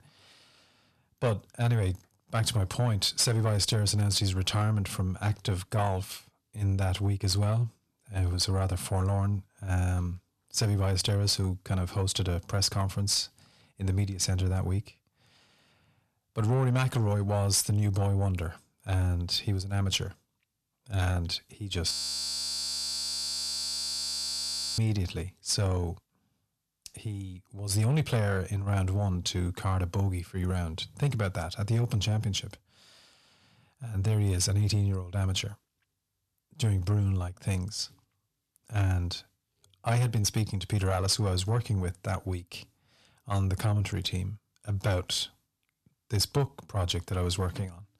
But anyway, back to my point, Sevi Ballesteros announced his retirement from active golf in that week as well. It was a rather forlorn um, Sevi Ballesteros who kind of hosted a press conference in the media centre that week. But Rory McIlroy was the new boy wonder and he was an amateur and he just... immediately. So he was the only player in round one to card a bogey free round. Think about that at the Open Championship. And there he is, an 18 year old amateur doing Bruin like things. And I had been speaking to Peter Alice, who I was working with that week on the commentary team, about this book project that I was working on.